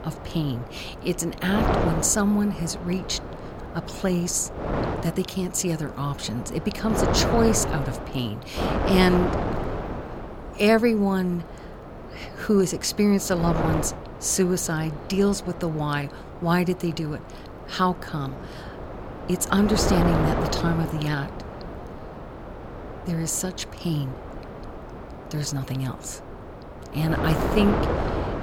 of pain. It's an act when someone has reached a place. That they can't see other options, it becomes a choice out of pain, and everyone who has experienced a loved one's suicide deals with the why: why did they do it? How come? It's understanding that the time of the act, there is such pain. There is nothing else, and I think